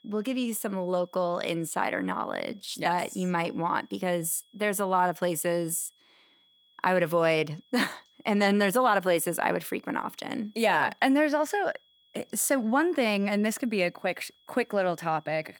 We'll give you some local insider knowledge yes. that you might want because there's a lot of places. I would avoid. and then there's a lot of places I would frequent often. Yeah. And there's also, so one thing, and this could be a quick, quick little topic